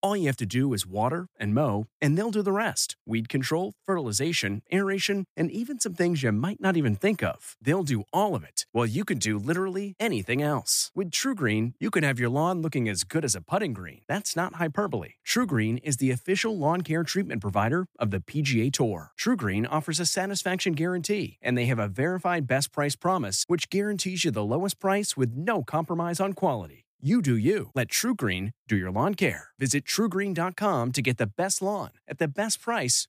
All you have to do is water and mow, and they'll do the rest: weed control, fertilization, aeration, and even some things you might not even think of. They'll do all of it, while well, you can do literally anything else. With True Green, you can have your lawn looking as good as a putting green. That's not hyperbole. True Green is the official lawn care treatment provider of the PGA Tour. True green offers a satisfaction guarantee, and they have a verified best price promise, which guarantees you the lowest price with no compromise on quality. You do you. Let TrueGreen do your lawn care. Visit truegreen.com to get the best lawn at the best price